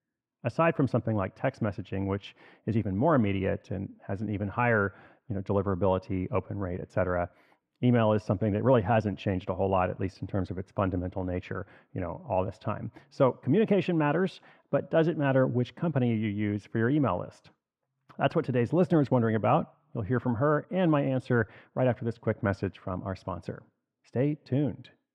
Aside from something like text messaging, which is even more immediate and has an even higher you know deliverability, open rate, etc, email is something that really hasn't changed a whole lot at least in terms of its fundamental nature, you know all this time. So communication matters, but does it matter which company you use for your email list? That's what today's listener is wondering about you'll hear from her and my answer right after this quick message from our sponsor stay tuned